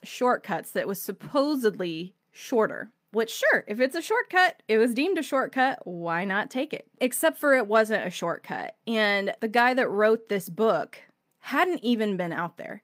shortcuts that was supposedly shorter. Which, sure, if it's a shortcut, it was deemed a shortcut. Why not take it? Except for it wasn't a shortcut. And the guy that wrote this book hadn't even been out there,